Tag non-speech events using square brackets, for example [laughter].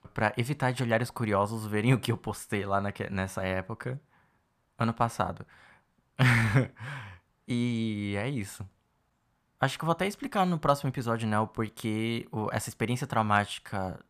pra evitar de olhares curiosos verem o que eu postei lá naque... nessa época ano passado [laughs] e é isso acho que eu vou até explicar no próximo episódio, né, o porquê o... essa experiência traumática